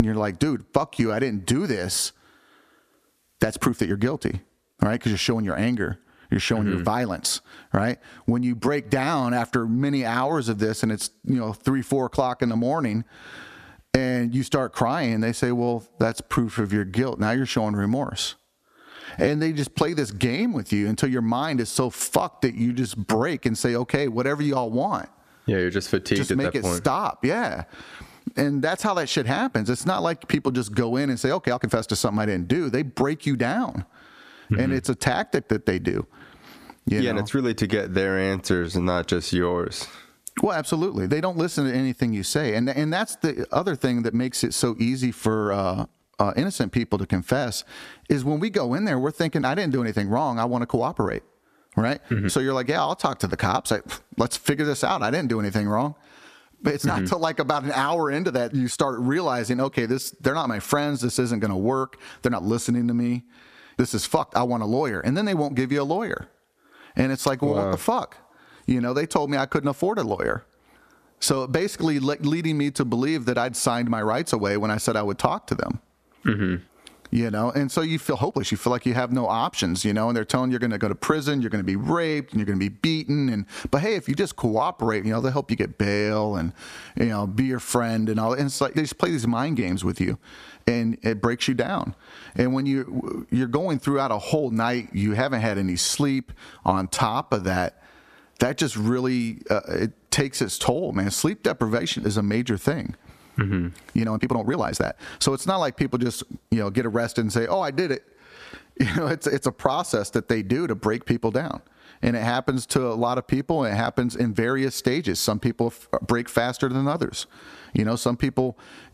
you're like dude fuck you i didn't do this that's proof that you're guilty all right cuz you're showing your anger you're showing mm-hmm. your violence right when you break down after many hours of this, and it's you know three four o'clock in the morning, and you start crying, and they say, "Well, that's proof of your guilt." Now you're showing remorse, and they just play this game with you until your mind is so fucked that you just break and say, "Okay, whatever you all want." Yeah, you're just fatigued. Just at make that it point. stop. Yeah, and that's how that shit happens. It's not like people just go in and say, "Okay, I'll confess to something I didn't do." They break you down, mm-hmm. and it's a tactic that they do. You yeah, know? and it's really to get their answers and not just yours. Well, absolutely. They don't listen to anything you say. And, and that's the other thing that makes it so easy for uh, uh, innocent people to confess is when we go in there, we're thinking, I didn't do anything wrong. I want to cooperate, right? Mm-hmm. So you're like, yeah, I'll talk to the cops. I, let's figure this out. I didn't do anything wrong. But it's not mm-hmm. till like about an hour into that you start realizing, okay, this they're not my friends. This isn't going to work. They're not listening to me. This is fucked. I want a lawyer. And then they won't give you a lawyer. And it's like, well, wow. what the fuck? You know, they told me I couldn't afford a lawyer, so it basically le- leading me to believe that I'd signed my rights away when I said I would talk to them. Mm-hmm. You know, and so you feel hopeless. You feel like you have no options. You know, and they're telling you're going to go to prison. You're going to be raped. And you're going to be beaten. And but hey, if you just cooperate, you know they'll help you get bail and you know be your friend and all. And it's like they just play these mind games with you, and it breaks you down. And when you you're going throughout a whole night, you haven't had any sleep. On top of that, that just really uh, it takes its toll, man. Sleep deprivation is a major thing, mm-hmm. you know, and people don't realize that. So it's not like people just you know get arrested and say, "Oh, I did it," you know. It's it's a process that they do to break people down, and it happens to a lot of people. And it happens in various stages. Some people f- break faster than others, you know. Some people